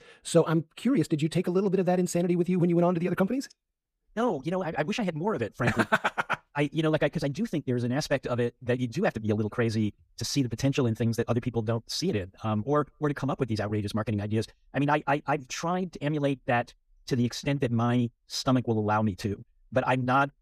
So I'm curious did you take a little bit of that insanity with you when you went on to the other companies? No, you know, I, I wish I had more of it, frankly. I, you know, like I, cause I do think there's an aspect of it that you do have to be a little crazy to see the potential in things that other people don't see it in, um, or, or to come up with these outrageous marketing ideas. I mean, I, I, I've tried to emulate that to the extent that my stomach will allow me to, but I'm not